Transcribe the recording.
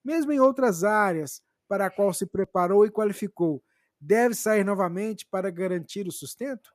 Mesmo em outras áreas para a qual se preparou e qualificou, deve sair novamente para garantir o sustento?